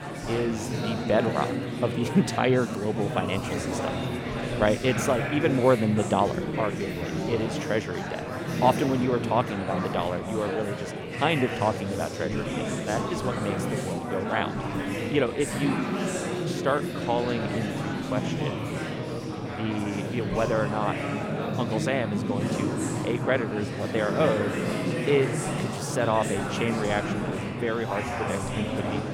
is the bedrock of the entire global financial system. Right? It's like even more than the dollar, arguably. It is treasury debt. Often when you are talking about the dollar, you are really just kind of talking about treasury debt. That is what makes the world go round. You know, if you start calling into question the you know, whether or not Uncle Sam is going to pay creditors what they are owed, it could just set off a chain reaction that is very hard to predict and could be